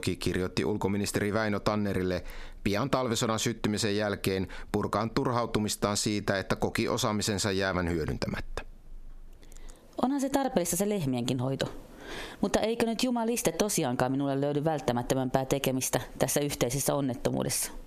kirjoitti ulkoministeri Väino Tannerille pian talvisodan syttymisen jälkeen purkaan turhautumistaan siitä, että koki osaamisensa jäävän hyödyntämättä. Onhan se tarpeellista se lehmienkin hoito. Mutta eikö nyt jumaliste tosiaankaan minulle löydy välttämättömpää tekemistä tässä yhteisessä onnettomuudessa?